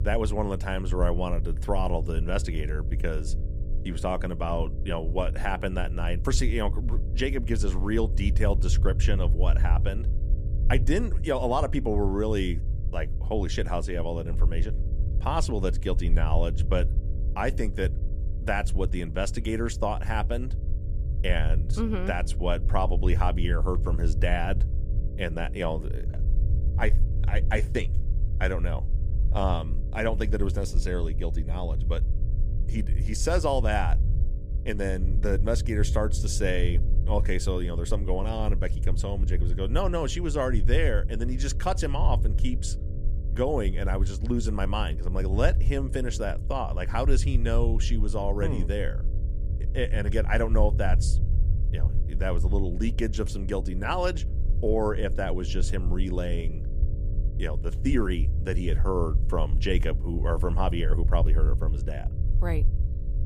that was one of the times where I wanted to throttle the investigator because he was talking about you know what happened that night. First, you know, Jacob gives us real detailed description of what happened. I didn't. You know, a lot of people were really like, "Holy shit! How does he have all that information?" It's possible that's guilty knowledge, but I think that that's what the investigators thought happened. And mm-hmm. that's what probably Javier heard from his dad, and that you know, I I I think I don't know, um, I don't think that it was necessarily guilty knowledge, but he he says all that, and then the investigator starts to say, okay, so you know there's something going on, and Becky comes home, and Jacob goes, like, no, no, she was already there, and then he just cuts him off and keeps going, and I was just losing my mind because I'm like, let him finish that thought, like how does he know she was already hmm. there? And again, I don't know if that's you know that was a little leakage of some guilty knowledge, or if that was just him relaying you know the theory that he had heard from Jacob who or from Javier who probably heard it from his dad. Right.